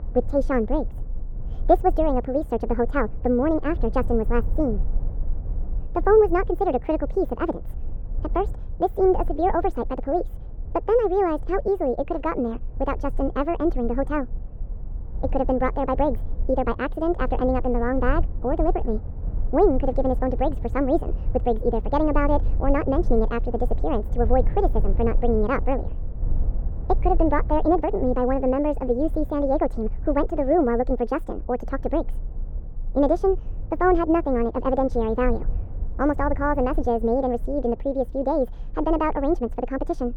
with Tayshawn Briggs. This was during a police search of the hotel the morning after Justin was last seen. The phone was not considered a critical piece of evidence. At first, this seemed a severe oversight by the police, but then I realized how easily it could have gotten there without Justin ever entering the hotel. It could have been brought there by Briggs, either by accident after ending up in the wrong bag or deliberately. Wynn could have given his phone to Briggs for some reason, with Briggs either forgetting about it or not mentioning it after the disappearance to avoid criticism for not bringing it up earlier. It could have been brought there inadvertently by one of the members of the UC San Diego team who went to the room while looking for Justin or to talk to Briggs. In addition, the phone had nothing on it of evidentiary value. Almost all the calls and messages made and received in the previous few days had been about arrangements for the competition.